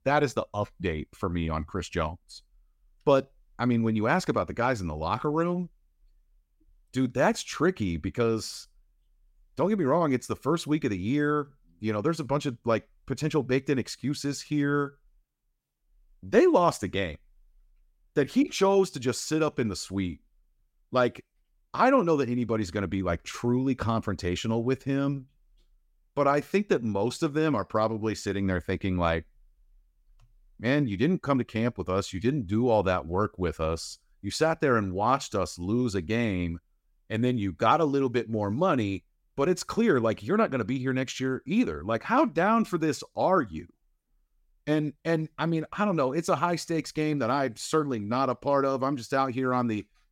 That is the update for me on Chris Jones. But I mean, when you ask about the guys in the locker room, dude, that's tricky because, don't get me wrong, it's the first week of the year. You know, there's a bunch of like potential baked-in excuses here. They lost a the game that he chose to just sit up in the suite like i don't know that anybody's going to be like truly confrontational with him but i think that most of them are probably sitting there thinking like man you didn't come to camp with us you didn't do all that work with us you sat there and watched us lose a game and then you got a little bit more money but it's clear like you're not going to be here next year either like how down for this are you and and i mean i don't know it's a high stakes game that i'm certainly not a part of i'm just out here on the